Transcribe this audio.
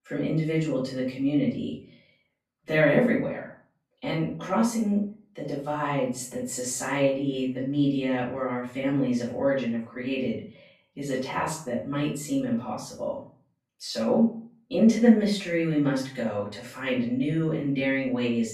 from individual to the community they're everywhere. And crossing the divides that society, the media, or our families of origin have created is a task that might seem impossible. So, into the mystery we must go to find new and daring ways